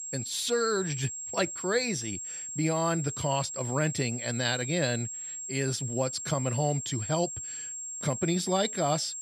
and surged like crazy beyond the cost of renting. And that again is what's coming home to help companies like us